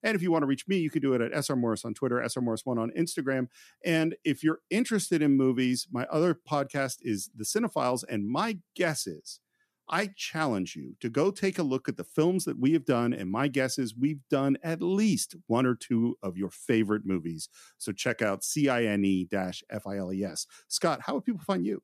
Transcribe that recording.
And if you want to reach me, you can do it at SR Morris on Twitter, SR Morris1 on Instagram. And if you're interested in movies, my other podcast is The Cinephiles. And my guess is. I challenge you to go take a look at the films that we have done. And my guess is we've done at least one or two of your favorite movies. So check out CINE-FILES. Scott, how would people find you?